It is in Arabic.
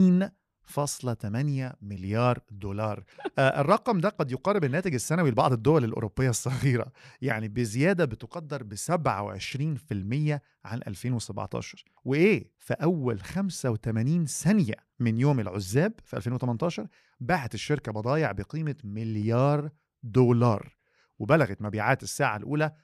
فاصلة مليار دولار آه الرقم ده قد يقارب الناتج السنوي لبعض الدول الأوروبية الصغيرة يعني بزيادة بتقدر ب 27 في المية عن 2017 وإيه فأول خمسة وثمانين ثانية من يوم العزاب في 2018 باعت الشركة بضايع بقيمة مليار دولار وبلغت مبيعات الساعة الأولى